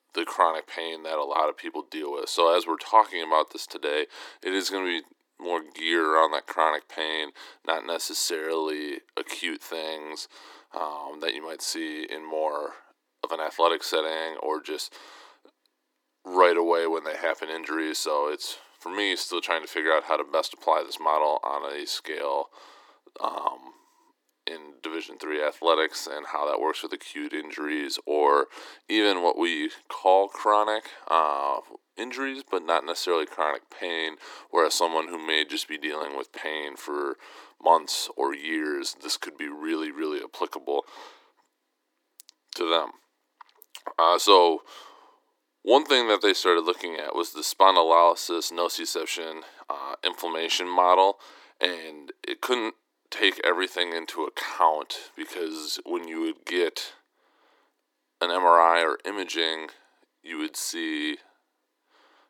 the chronic pain that a lot of people deal with so as we're talking about this today it is going to be more gear around that chronic pain not necessarily acute things um, that you might see in more of an athletic setting or just right away when they happen injuries so it's for me still trying to figure out how to best apply this model on a scale um, in Division Three athletics and how that works with acute injuries or even what we call chronic uh, injuries, but not necessarily chronic pain. Whereas someone who may just be dealing with pain for months or years, this could be really, really applicable to them. Uh, so, one thing that they started looking at was the spinalalis nociception uh, inflammation model, and it couldn't take everything into account because when you would get an MRI or imaging you would see